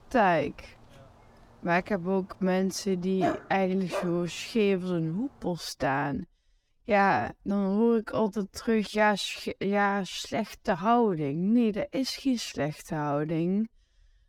Ja. Maar ik heb ook mensen die eigenlijk zo schevels en hoepel staan. Ja, dan hoor ik altijd terug... Ja, sch- ja slechte houding. Nee, dat is geen slechte houding.